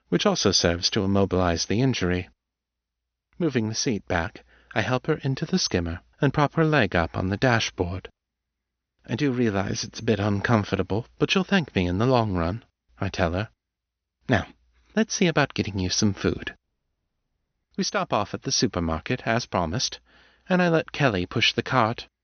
which also serves to immobilize the injury moving the seat back i help her into the skimmer and prop her leg up on the dashboard i do realize it's a bit uncomfortable but you'll thank me in the long run i tell her. Now, let's see about getting you some food. We stop off at the supermarket as promised, and I let Kelly push the cart,